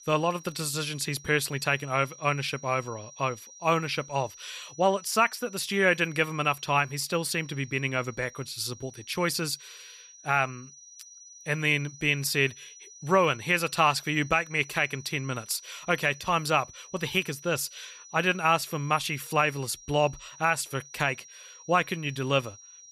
though a lot of the decisions he's personally taken over ownership over of ownership of. While it sucks that the studio didn't give him enough time, he still seemed to be bending over backwards to support their choices. Um, and then Ben said, Ruin, here's a task for you bake me a cake in 10 minutes. Okay, time's up. What the heck is this? I didn't ask for mushy, flavourless blob, I asked for cake. Why couldn't you deliver?